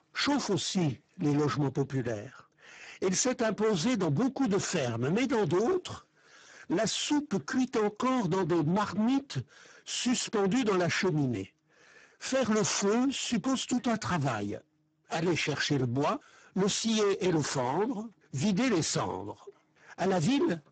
chauffe aussi les logements populaires. Elle s'est imposée dans beaucoup de fermes, mais dans d'autres, la soupe cuit encore dans des marmites suspendues dans la cheminée. Faire le feu suppose tout un travail. Aller chercher le bois, le scier et le fendre, vider les cendres. À la ville,